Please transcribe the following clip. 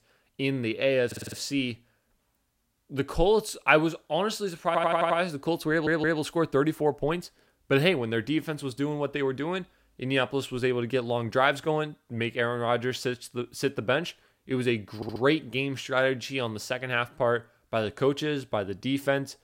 in the AFC. The Colts, I was honestly surprised the Colts were able to score 34 points, but hey, when their defense was doing what they were doing, Indianapolis was able to get long drives going, make Aaron Rodgers sit the, sit the bench. It was a great game strategy on the second half part by the coaches, by the defense,